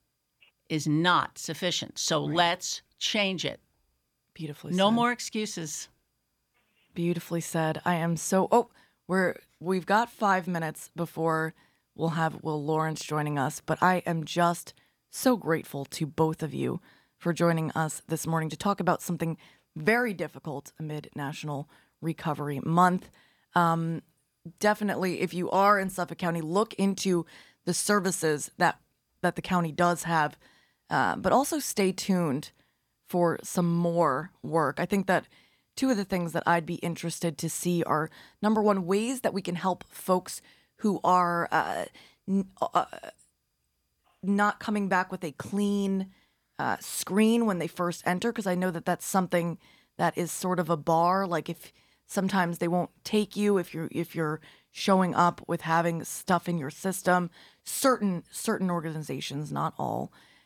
is not sufficient. So right. let's change it. Beautifully no said. No more excuses. Beautifully said. I am so oh, we're, we've got five minutes before we'll have Will Lawrence joining us, but I am just so grateful to both of you for joining us this morning to talk about something very difficult amid National Recovery Month. Um, definitely, if you are in Suffolk County, look into the services that, that the county does have, uh, but also stay tuned for some more work. I think that. Two of the things that I'd be interested to see are number one, ways that we can help folks who are uh, n- uh, not coming back with a clean uh, screen when they first enter, because I know that that's something that is sort of a bar. Like if sometimes they won't take you if you if you're showing up with having stuff in your system. Certain certain organizations, not all,